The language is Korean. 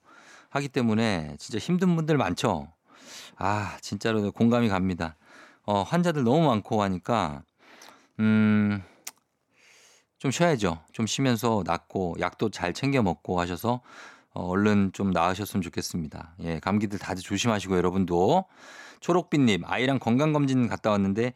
하기 때문에 진짜 힘든 분들 많죠. 아 진짜로 공감이 갑니다 어~ 환자들 너무 많고 하니까 음~ 좀 쉬어야죠 좀 쉬면서 낫고 약도 잘 챙겨 먹고 하셔서 어, 얼른 좀 나으셨으면 좋겠습니다 예 감기들 다들 조심하시고 여러분도 초록빛님 아이랑 건강검진 갔다 왔는데